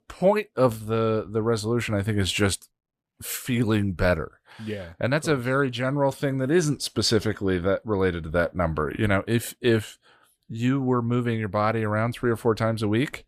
point of the the resolution i think is just feeling better yeah. And that's a very general thing that isn't specifically that related to that number. You know, if if you were moving your body around three or four times a week,